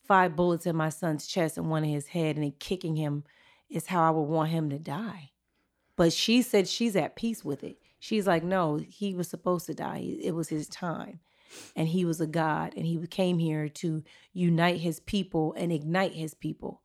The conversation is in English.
five bullets in my son's chest and one in his head and then kicking him is how I would want him to die. But she said she's at peace with it. She's like, no, he was supposed to die. It was his time, and he was a God, and he came here to unite his people and ignite his people.